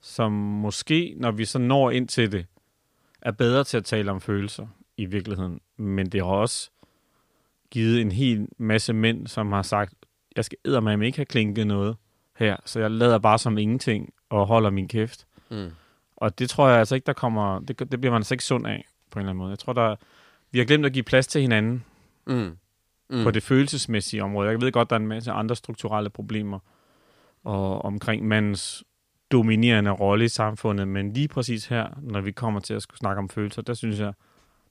som måske, når vi så når ind til det, er bedre til at tale om følelser i virkeligheden. Men det har også givet en hel masse mænd, som har sagt, jeg skal eddermame ikke have klinket noget her, så jeg lader bare som ingenting og holder min kæft. Mm. Og det tror jeg altså ikke, der kommer... Det, det bliver man altså ikke sund af, på en eller anden måde. Jeg tror, der, vi har glemt at give plads til hinanden mm. Mm. på det følelsesmæssige område. Jeg ved godt, der er en masse andre strukturelle problemer og omkring mandens dominerende rolle i samfundet, men lige præcis her, når vi kommer til at snakke om følelser, der synes jeg,